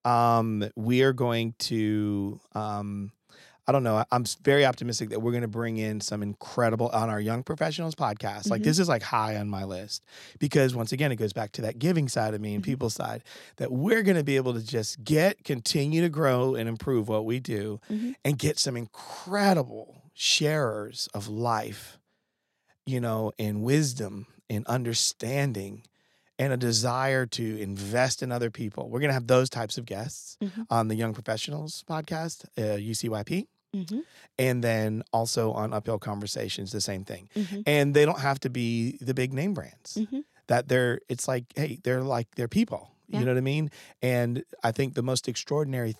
um we are going to um I don't know, I'm very optimistic that we're going to bring in some incredible, on our Young Professionals podcast, mm-hmm. like this is like high on my list. Because once again, it goes back to that giving side of me and people's mm-hmm. side, that we're going to be able to just get, continue to grow and improve what we do mm-hmm. and get some incredible sharers of life, you know, and wisdom and understanding and a desire to invest in other people. We're going to have those types of guests mm-hmm. on the Young Professionals podcast, uh, UCYP. Mm-hmm. And then also on uphill conversations, the same thing, mm-hmm. and they don't have to be the big name brands. Mm-hmm. That they're, it's like, hey, they're like they're people. Yeah. You know what I mean? And I think the most extraordinary